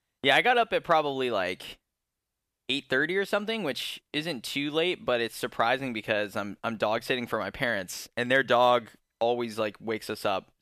Yeah, I got up at probably like eight thirty or something, which isn't too late, but it's surprising because I'm I'm dog sitting for my parents and their dog. Always like wakes us up,